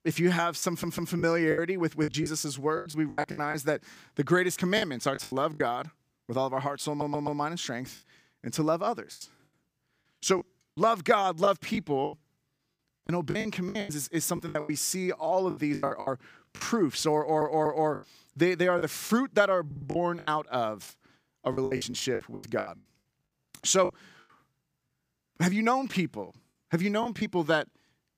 if you have some familiarity with, with Jesus' words, we recognize that the greatest commandments are to love God with all of our heart, soul, mind, and strength, and to love others. So, love God, love people, and obeying commands is, is something that we see. All of these are, are proofs, or, or they, they are the fruit that are born out of a relationship with God. So, have you known people? Have you known people that?